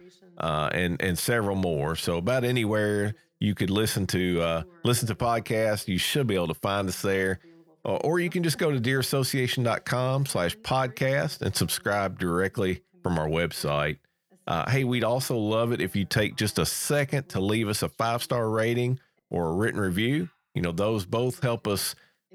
and and several more. So about anywhere you could listen to uh, listen to podcasts you should be able to find us there uh, or you can just go to deerassociation.com slash podcast and subscribe directly from our website uh, hey we'd also love it if you take just a second to leave us a five star rating or a written review you know those both help us